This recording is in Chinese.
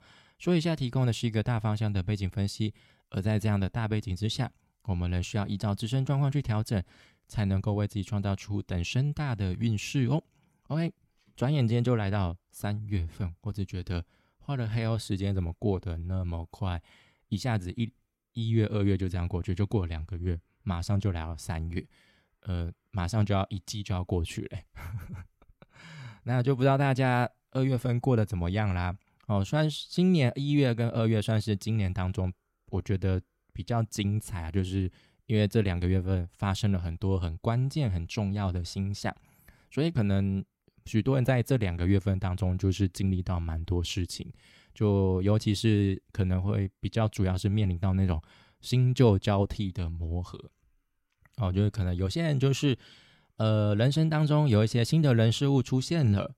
。说一下，提供的是一个大方向的背景分析，而在这样的大背景之下，我们仍需要依照自身状况去调整，才能够为自己创造出等身大的运势哦。OK，转眼间就来到三月份，我只觉得花了黑哦时间怎么过得那么快，一下子一一月、二月就这样过去，就过了两个月，马上就来到三月，呃，马上就要一季就要过去了。那就不知道大家二月份过得怎么样啦。哦，算是今年一月跟二月，算是今年当中，我觉得比较精彩啊，就是因为这两个月份发生了很多很关键、很重要的星象，所以可能许多人在这两个月份当中，就是经历到蛮多事情，就尤其是可能会比较主要是面临到那种新旧交替的磨合。哦，就是可能有些人就是呃，人生当中有一些新的人事物出现